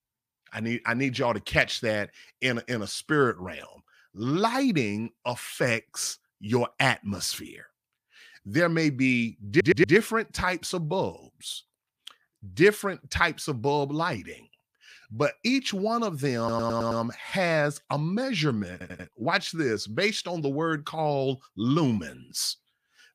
i need i need y'all to catch that in in a spirit realm lighting affects your atmosphere there may be different types of bulbs different types of bulb lighting but each one of them has a measurement watch this based on the word called lumens